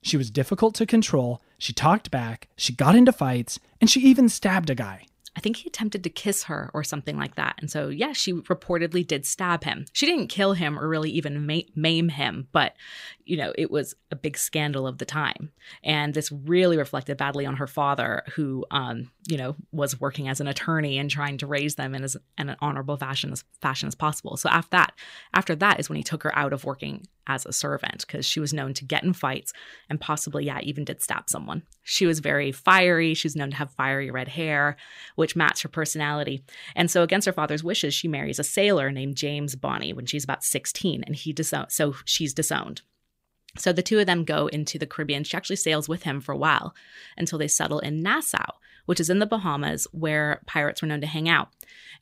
She was difficult to control, she talked back, she got into fights, and she even stabbed a guy. I think he attempted to kiss her or something like that and so yeah she reportedly did stab him. She didn't kill him or really even ma- maim him but you know it was a big scandal of the time and this really reflected badly on her father who um, you know was working as an attorney and trying to raise them in, as, in an honorable fashion as, fashion as possible. So after that after that is when he took her out of working as a servant because she was known to get in fights and possibly yeah even did stab someone. She was very fiery, she's known to have fiery red hair. Which matches her personality and so against her father's wishes she marries a sailor named james bonnie when she's about 16 and he disown- so she's disowned so the two of them go into the caribbean she actually sails with him for a while until they settle in nassau which is in the bahamas where pirates were known to hang out